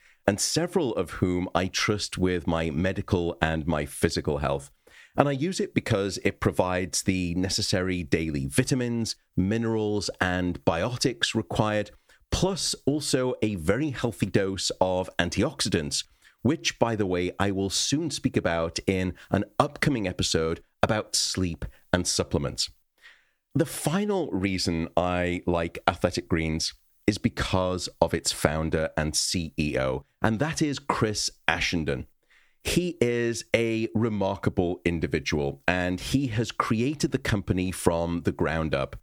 And several of whom I trust with my medical and my physical health. And I use it because it provides the necessary daily vitamins, minerals, and biotics required, plus also a very healthy dose of antioxidants, which, by the way, I will soon speak about in an upcoming episode about sleep and supplements. The final reason I like athletic greens. Is because of its founder and CEO, and that is Chris Ashenden. He is a remarkable individual, and he has created the company from the ground up.